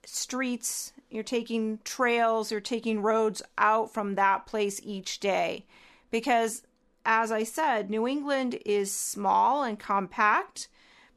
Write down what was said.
streets you're taking trails you're taking roads out from that place each day because as i said new england is small and compact